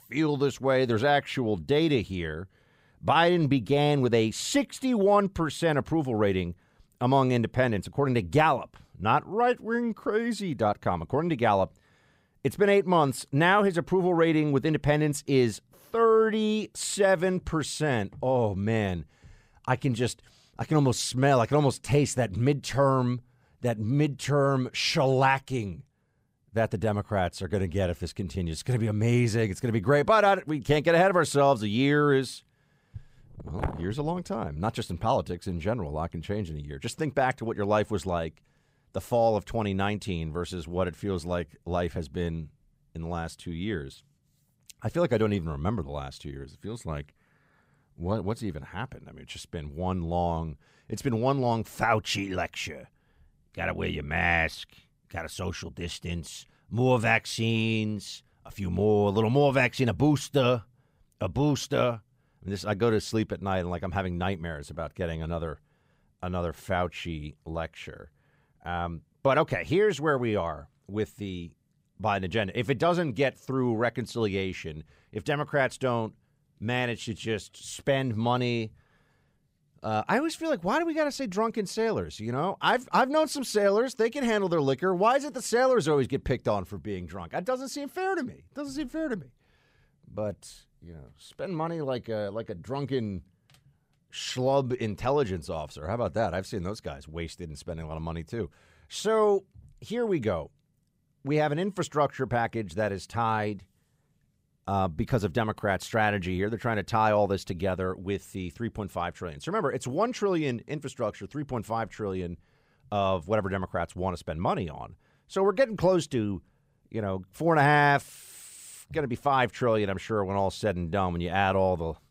feel this way. There's actual data here. Biden began with a 61 percent approval rating among independents, according to Gallup. Not crazy dot According to Gallup, it's been eight months now. His approval rating with independents is. Thirty-seven percent. Oh man, I can just, I can almost smell, I can almost taste that midterm, that midterm shellacking that the Democrats are going to get if this continues. It's going to be amazing. It's going to be great. But I, we can't get ahead of ourselves. A year is, well, a years a long time. Not just in politics, in general, a lot can change in a year. Just think back to what your life was like, the fall of 2019 versus what it feels like life has been in the last two years. I feel like I don't even remember the last two years. It feels like, what what's even happened? I mean, it's just been one long. It's been one long Fauci lecture. Got to wear your mask. Got to social distance. More vaccines. A few more. A little more vaccine. A booster. A booster. And this, I go to sleep at night and like I'm having nightmares about getting another another Fauci lecture. Um, but okay, here's where we are with the. By an agenda. If it doesn't get through reconciliation, if Democrats don't manage to just spend money, uh, I always feel like, why do we got to say drunken sailors? You know, I've I've known some sailors; they can handle their liquor. Why is it the sailors always get picked on for being drunk? That doesn't seem fair to me. It Doesn't seem fair to me. But you know, spend money like a, like a drunken schlub intelligence officer. How about that? I've seen those guys wasted and spending a lot of money too. So here we go. We have an infrastructure package that is tied uh, because of Democrats strategy here. They're trying to tie all this together with the three point five trillion. So remember, it's one trillion infrastructure, three point five trillion of whatever Democrats want to spend money on. So we're getting close to, you know, four and a half, going to be five trillion. I'm sure when all said and done, when you add all the